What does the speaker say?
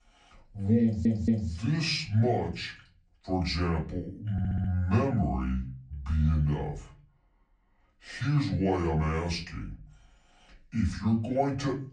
will this much, for example, memory be enough? Here's why I'm asking. If you're going to